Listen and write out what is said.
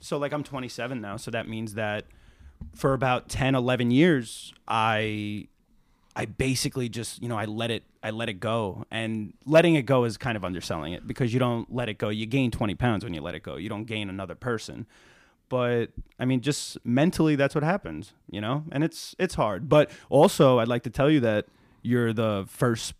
So like I'm 27 now. So that means that for about 10, 11 years, I. I basically just, you know, I let it I let it go. And letting it go is kind of underselling it because you don't let it go, you gain 20 pounds when you let it go. You don't gain another person. But I mean just mentally that's what happens, you know? And it's it's hard. But also I'd like to tell you that you're the first